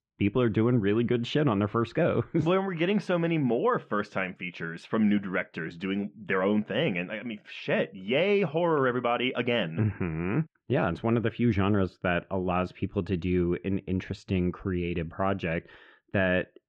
people are doing really good shit on their first go. Well, and we're getting so many more first time features from new directors doing their own thing. And I mean, shit, yay horror, everybody again. Mm-hmm. Yeah, yeah, it's one of the few genres that allows people to do an interesting, creative project. That